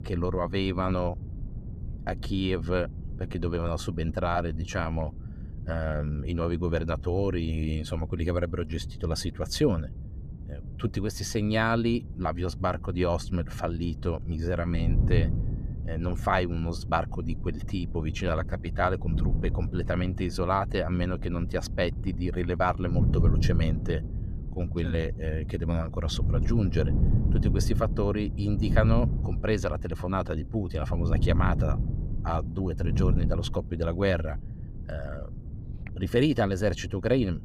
che loro avevano a Kiev perché dovevano subentrare diciamo, um, i nuovi governatori, insomma quelli che avrebbero gestito la situazione. Tutti questi segnali, l'avvio sbarco di Ostmer fallito miseramente. Eh, non fai uno sbarco di quel tipo vicino alla capitale con truppe completamente isolate a meno che non ti aspetti di rilevarle molto velocemente con quelle eh, che devono ancora sopraggiungere. Tutti questi fattori indicano, compresa la telefonata di Putin, la famosa chiamata a due o tre giorni dallo scoppio della guerra, eh, riferita all'esercito ucraino.